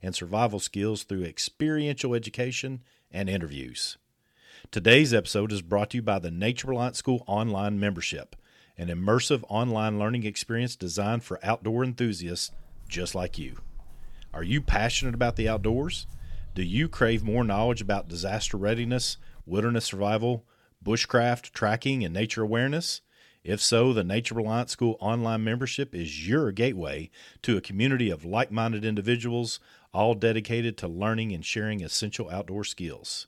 and survival skills through experiential education and interviews. Today's episode is brought to you by the Nature Alliance School Online Membership, an immersive online learning experience designed for outdoor enthusiasts just like you. Are you passionate about the outdoors? Do you crave more knowledge about disaster readiness, wilderness survival, bushcraft tracking, and nature awareness? If so, the Nature Reliant School Online Membership is your gateway to a community of like minded individuals all dedicated to learning and sharing essential outdoor skills.